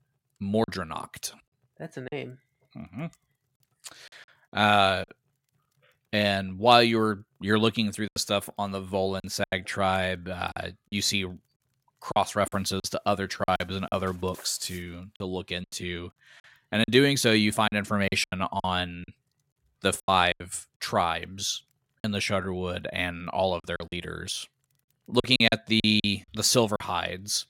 Mordronacht. That's a name. Uh, and while you're you're looking through this stuff on the volensag tribe, uh, you see cross references to other tribes and other books to to look into, and in doing so, you find information on the five tribes in the Shudderwood and all of their leaders. Looking at the the silver hides.